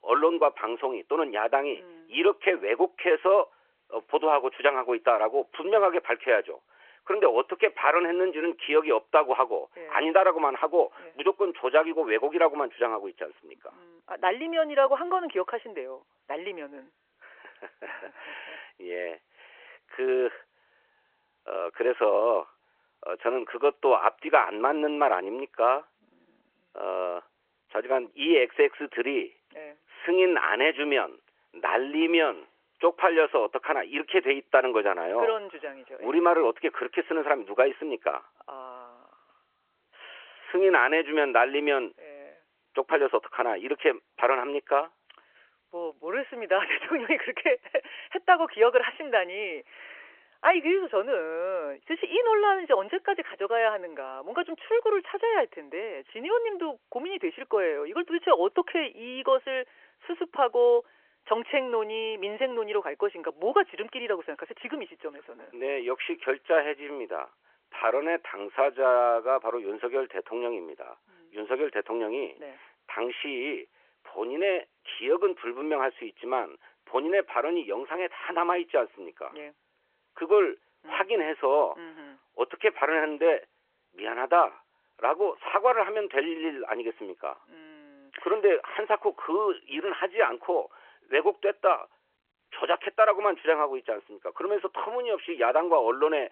언론과 방송이 또는 야당이 음. 이렇게 왜곡해서 보도하고 주장하고 있다라고 분명하게 밝혀야죠. 그런데 어떻게 발언했는지는 기억이 없다고 하고 예. 아니다라고만 하고 예. 무조건 조작이고 왜곡이라고만 주장하고 있지 않습니까? 날리면이라고 음. 아, 한 거는 기억하신대요. 날리면은. 예. 그 어, 그래서, 어, 저는 그것도 앞뒤가 안 맞는 말 아닙니까? 어, 자, 지간이 XX들이 네. 승인 안 해주면, 날리면, 쪽팔려서 어떡하나, 이렇게 돼 있다는 거잖아요. 그런 주장이죠. 우리 말을 네. 어떻게 그렇게 쓰는 사람이 누가 있습니까? 아. 승인 안 해주면, 날리면, 네. 쪽팔려서 어떡하나, 이렇게 발언합니까? 뭐, 모르겠습니다. 대통령이 그렇게 했다고 기억을 하신다니. 아니, 그래서 저는, 사실 이 논란은 이제 언제까지 가져가야 하는가, 뭔가 좀 출구를 찾아야 할 텐데, 진의원 님도 고민이 되실 거예요. 이걸 도대체 어떻게 이것을 수습하고 정책 논의, 민생 논의로 갈 것인가, 뭐가 지름길이라고 생각하세요? 지금 이 시점에서는. 네, 역시 결자해집니다. 발언의 당사자가 바로 윤석열 대통령입니다. 음. 윤석열 대통령이, 네. 당시 본인의 기억은 불분명할 수 있지만, 본인의 발언이 영상에 다 남아있지 않습니까? 네. 그걸 음. 확인해서 음흠. 어떻게 발언했는데 미안하다라고 사과를 하면 될일 아니겠습니까 음. 그런데 한사코 그 일은 하지 않고 왜곡됐다 조작했다라고만 주장하고 있지 않습니까 그러면서 터무니없이 야당과 언론의